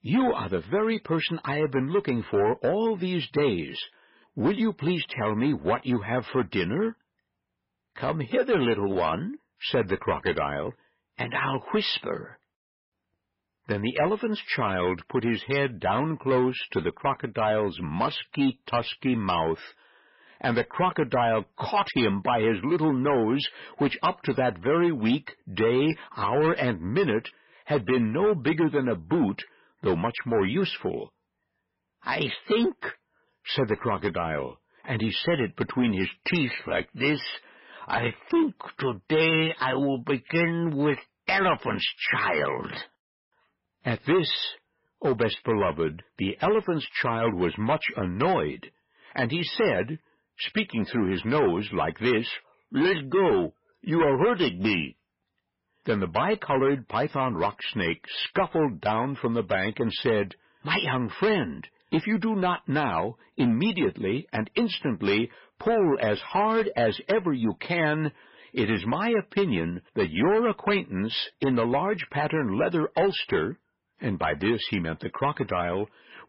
You are the very person I have been looking for all these days. Will you please tell me what you have for dinner? Come hither, little one, said the crocodile, and I'll whisper then the elephant's child put his head down close to the crocodile's musky tusky mouth and the crocodile caught him by his little nose which up to that very week day hour and minute had been no bigger than a boot though much more useful. i think said the crocodile and he said it between his teeth like this i think to day i will begin with elephant's child at this o oh best beloved the elephant's child was much annoyed and he said speaking through his nose like this let go you are hurting me. then the bi coloured python rock snake scuffled down from the bank and said my young friend if you do not now immediately and instantly pull as hard as ever you can it is my opinion that your acquaintance in the large patterned leather ulster. (and by this he meant the crocodile),